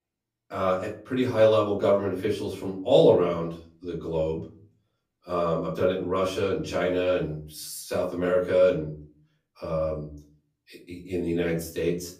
Uh, at pretty high level, government officials from all around the globe. Um, I've done it in Russia and China and South America and um, in the United States.